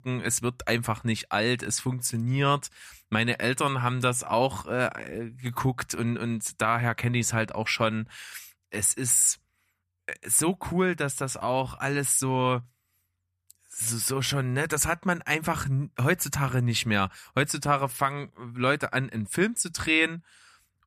es wird einfach nicht alt, es funktioniert. Meine Eltern haben das auch äh, geguckt und und daher kenne ich es halt auch schon. Es ist so cool, dass das auch alles so so schon ne das hat man einfach heutzutage nicht mehr heutzutage fangen Leute an einen Film zu drehen